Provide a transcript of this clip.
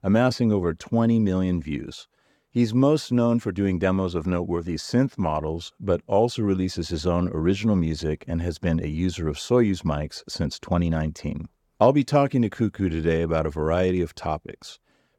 amassing over 20 million views. He's most known for doing demos of noteworthy synth models, but also releases his own original music and has been a user of Soyuz mics since 2019. I'll be talking to Cuckoo today about a variety of topics.